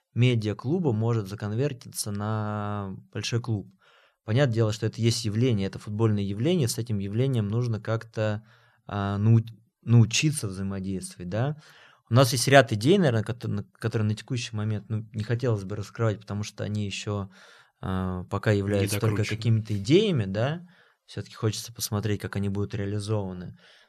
медиа-клуба может законвертиться на большой клуб. Понятное дело, что это есть явление, это футбольное явление, с этим явлением нужно как-то нау- научиться взаимодействовать. Да? У нас есть ряд идей, наверное, которые на текущий момент ну, не хотелось бы раскрывать, потому что они еще пока являются только круче. какими-то идеями. да. Все-таки хочется посмотреть, как они будут реализованы.